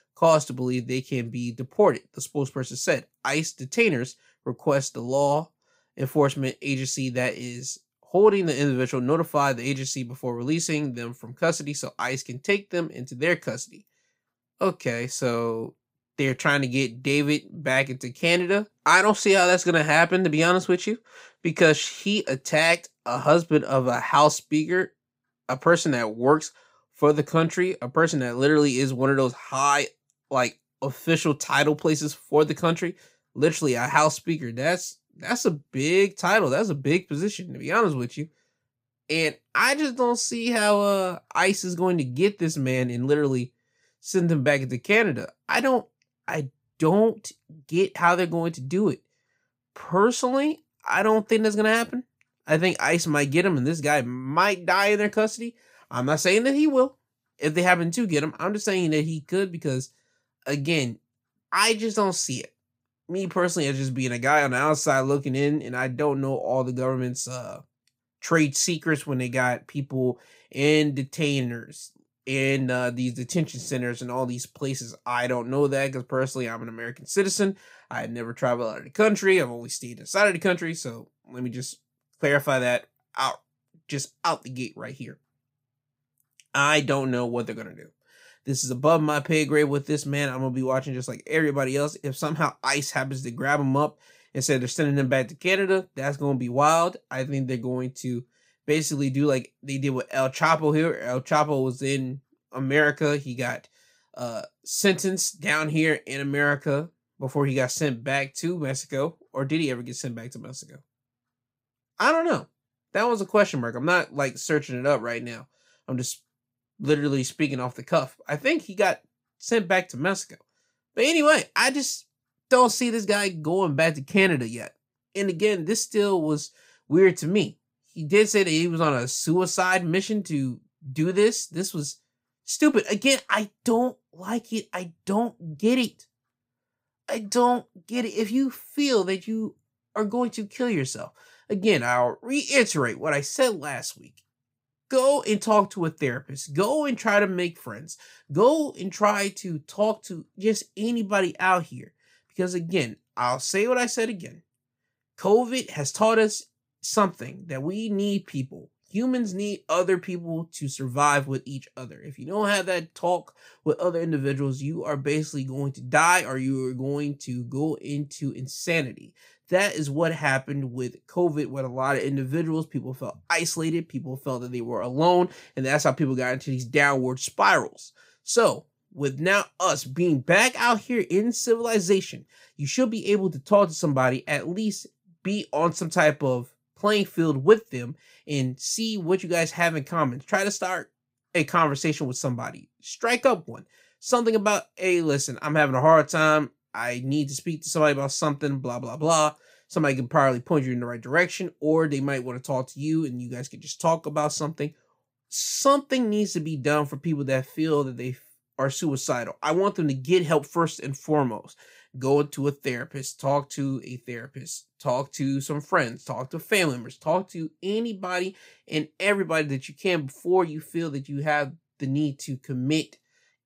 cause to believe they can be deported the spokesperson said ice detainers request the law enforcement agency that is holding the individual notify the agency before releasing them from custody so ice can take them into their custody okay so they're trying to get David back into Canada. I don't see how that's gonna happen, to be honest with you, because he attacked a husband of a House Speaker, a person that works for the country, a person that literally is one of those high, like, official title places for the country. Literally, a House Speaker. That's that's a big title. That's a big position, to be honest with you. And I just don't see how uh, ICE is going to get this man and literally send him back into Canada. I don't i don't get how they're going to do it personally i don't think that's going to happen i think ice might get him and this guy might die in their custody i'm not saying that he will if they happen to get him i'm just saying that he could because again i just don't see it me personally as just being a guy on the outside looking in and i don't know all the government's uh trade secrets when they got people in detainers in uh, these detention centers and all these places i don't know that because personally i'm an american citizen i've never traveled out of the country i've only stayed inside of the country so let me just clarify that out just out the gate right here i don't know what they're gonna do this is above my pay grade with this man i'm gonna be watching just like everybody else if somehow ice happens to grab them up and say they're sending them back to canada that's gonna be wild i think they're going to basically do like they did with El Chapo here. El Chapo was in America. He got uh sentenced down here in America before he got sent back to Mexico or did he ever get sent back to Mexico? I don't know. That was a question mark. I'm not like searching it up right now. I'm just literally speaking off the cuff. I think he got sent back to Mexico. But anyway, I just don't see this guy going back to Canada yet. And again, this still was weird to me. He did say that he was on a suicide mission to do this. This was stupid. Again, I don't like it. I don't get it. I don't get it. If you feel that you are going to kill yourself, again, I'll reiterate what I said last week go and talk to a therapist. Go and try to make friends. Go and try to talk to just anybody out here. Because again, I'll say what I said again. COVID has taught us something that we need people. Humans need other people to survive with each other. If you don't have that talk with other individuals, you are basically going to die or you are going to go into insanity. That is what happened with COVID when a lot of individuals, people felt isolated, people felt that they were alone, and that's how people got into these downward spirals. So, with now us being back out here in civilization, you should be able to talk to somebody, at least be on some type of Playing field with them and see what you guys have in common. Try to start a conversation with somebody. Strike up one. Something about, hey, listen, I'm having a hard time. I need to speak to somebody about something, blah, blah, blah. Somebody can probably point you in the right direction, or they might want to talk to you and you guys can just talk about something. Something needs to be done for people that feel that they are suicidal. I want them to get help first and foremost go to a therapist talk to a therapist talk to some friends talk to family members talk to anybody and everybody that you can before you feel that you have the need to commit